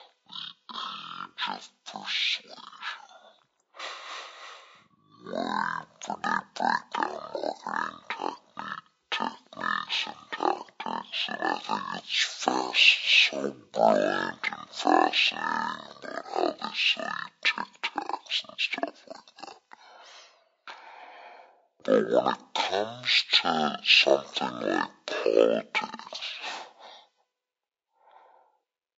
the Age of Persuasion, where you they break down marketing techni- techniques and tactics, and I think it's fast so brilliant and fascinating about how they sell you Tic Tacs and stuff like that. But when it comes to something like politics,